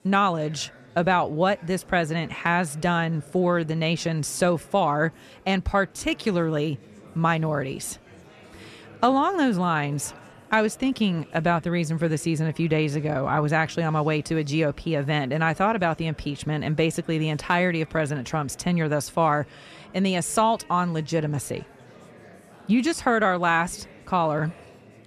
knowledge about what this president has done for the nation so far, and particularly minorities. Along those lines, I was thinking about the reason for the season a few days ago. I was actually on my way to a GOP event and I thought about the impeachment and basically the entirety of President Trump's tenure thus far and the assault on legitimacy. You just heard our last caller